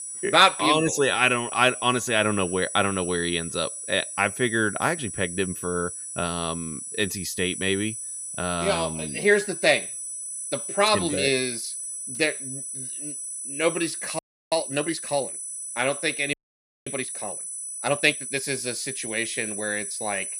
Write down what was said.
About honestly, I don't. I honestly, I don't know where I don't know where he ends up. I figured I actually pegged him for um, NC State, maybe. Um, you know, and here's the thing. The problem is that nobody's call. Nobody's calling. I don't think anybody's calling. I don't think that this is a situation where it's like